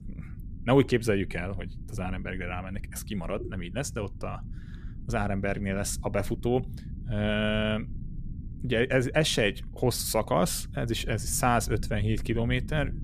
ne úgy képzeljük el, hogy az Árembergre rámennek, ez kimarad, nem így lesz, de ott a, az Árembergnél lesz a befutó. Ugye ez, ez se egy hosszú szakasz, ez is ez 157 km,